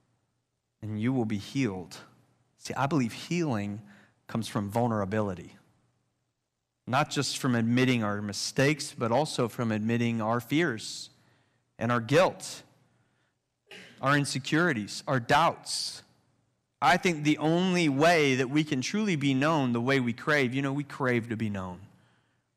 and you will be healed. See, I believe healing comes from vulnerability. Not just from admitting our mistakes, but also from admitting our fears and our guilt, our insecurities, our doubts. I think the only way that we can truly be known the way we crave you know, we crave to be known,